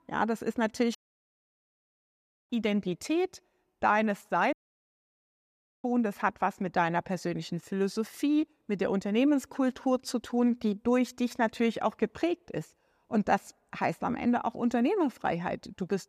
Ja, das ist natürlich Identität. Deines Seins tun, das hat was mit deiner persönlichen Philosophie, mit der Unternehmenskultur zu tun, die durch dich natürlich auch geprägt ist. Und das heißt am Ende auch Unternehmensfreiheit. Du